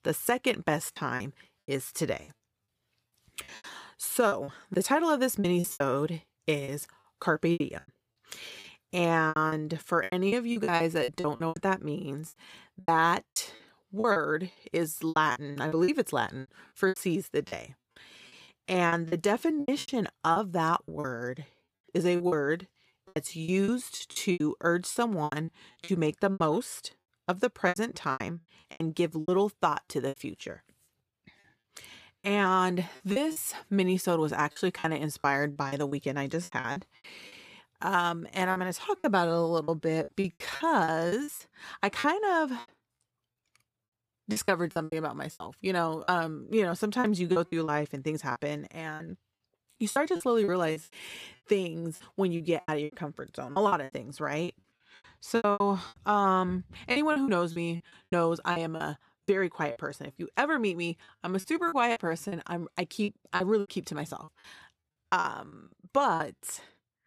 The second best time is today. So, the title of this mini is Carpe Diem. And for any of you guys that don't know what that means, that word is Latin, I believe it's Latin for seize the day. And the definition of that word is a word that's used to urge someone to make the most. Of the present time and give little thought to the future and this mini-soda was actually kind of inspired by the weekend I just had um, and I'm going to talk about it a little bit because I kind of discovered something about myself you know um, you know sometimes you go through life and things happen and you start to slowly realize things when you get out of your comfort zone a lot of things right so, um, anyone who knows me knows I am a very quiet person. If you ever meet me, I'm a super quiet person. I'm, I keep, I really keep to myself. Um, but